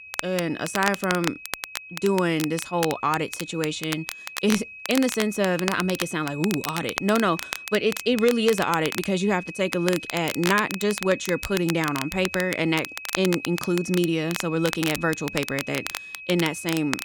And aside from doing this whole audit situation, is in the sense of and I make it sound like ooh audit. No, no, but it's it really is an audit because you have to take a look at not just what you're putting down on paper, and that in includes media. So we're looking at virtual paper at that in that same